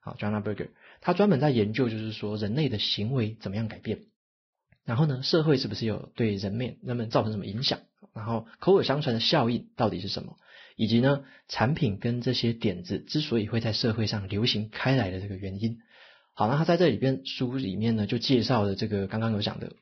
好，Jonah Berger，他专门在研究就是说人类的行为怎么样改变。然后呢，社会是不是有对人面人们造成什么影响？然后口耳相传的效应到底是什么？以及呢，产品跟这些点子之所以会在社会上流行开来的这个原因？好，那他在这里边书里面呢，就介绍了这个刚刚有讲的